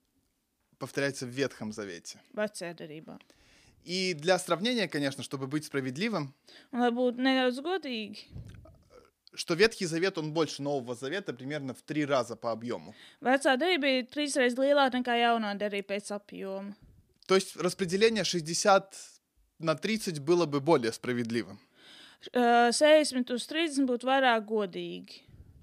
Повторяется В Ветхом и для сравнения, конечно, чтобы быть справедливым, что Ветхий Завет, он больше Нового Завета примерно в три раза по объему. Lielā, ка То есть распределение 60 на 30 было бы более справедливым. Uh, 60 30